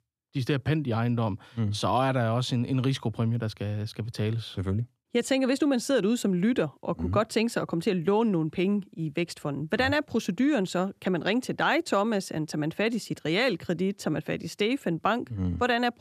de der pent i ejendommen, mm. så er der også en, en risikopræmie, der skal, skal betales. Selvfølgelig. Jeg tænker, hvis du man sidder ud som lytter og kunne mm. godt tænke sig at komme til at låne nogle penge i vækstfonden, hvordan er proceduren så? Kan man ringe til dig, Thomas, eller tager man fat i sit realkredit? Tager man fat i Stefan Bank? Mm. Hvordan er